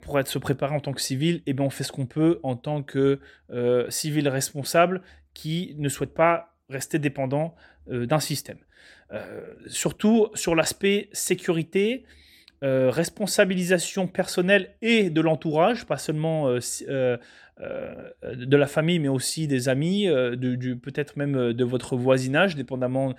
pour être se préparer en tant que civil Eh bien, on fait ce qu'on peut en tant que euh, civil responsable qui ne souhaite pas rester dépendant euh, d'un système. Euh, surtout sur l'aspect sécurité. Euh, responsabilisation personnelle et de l'entourage pas seulement euh, euh, de la famille mais aussi des amis euh, du de, de, peut-être même de votre voisinage dépendamment